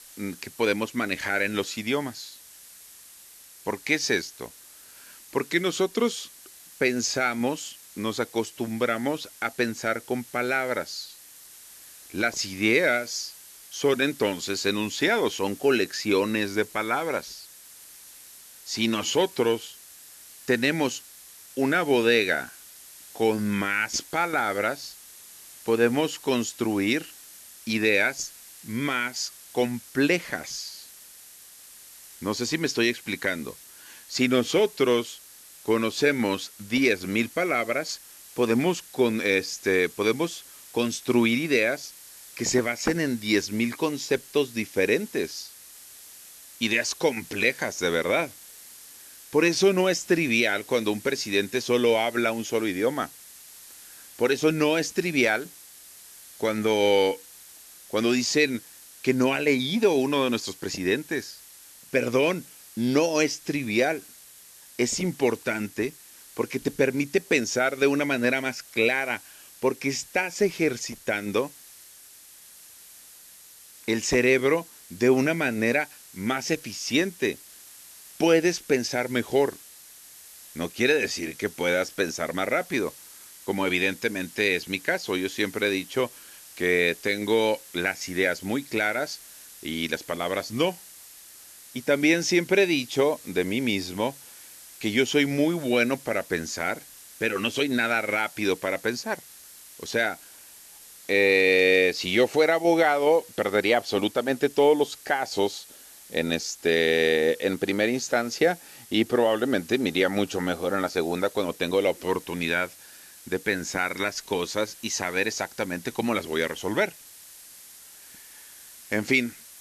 que podemos manejar en los idiomas. ¿Por qué es esto? Porque nosotros pensamos, nos acostumbramos a pensar con palabras. Las ideas son entonces enunciados, son colecciones de palabras. Si nosotros tenemos un una bodega con más palabras, podemos construir ideas más complejas. No sé si me estoy explicando. Si nosotros conocemos 10.000 palabras, podemos con este, podemos construir ideas que se basen en 10.000 conceptos diferentes. Ideas complejas, de verdad. Por eso no es trivial cuando un presidente solo habla un solo idioma. Por eso no es trivial cuando, cuando dicen que no ha leído uno de nuestros presidentes. Perdón, no es trivial. Es importante porque te permite pensar de una manera más clara, porque estás ejercitando el cerebro de una manera más eficiente. Puedes pensar mejor. No quiere decir que puedas pensar más rápido, como evidentemente es mi caso. Yo siempre he dicho que tengo las ideas muy claras y las palabras no. Y también siempre he dicho de mí mismo que yo soy muy bueno para pensar, pero no soy nada rápido para pensar. O sea, eh, si yo fuera abogado, perdería absolutamente todos los casos. En, este, en primera instancia, y probablemente miraría me mucho mejor en la segunda, cuando tengo la oportunidad de pensar las cosas y saber exactamente cómo las voy a resolver. En fin,